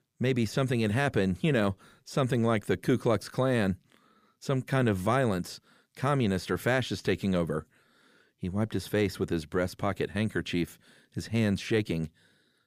maybe something had happened, you know, something like the Ku Klux Klan, some kind of violence, communist or fascist taking over. He wiped his face with his breast pocket handkerchief, his hands shaking.